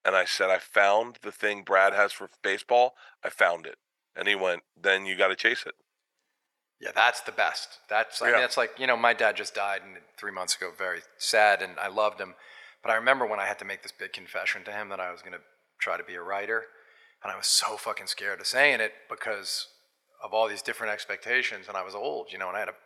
and i said i found the thing brad has for baseball i found it and he went then you got to chase it yeah, that's the best that's, I yeah. mean, that's like you know my dad just died three months ago very sad and i loved him but i remember when i had to make this big confession to him that i was going to try to be a writer and i was so fucking scared of saying it because of all these different expectations and i was old you know and i had a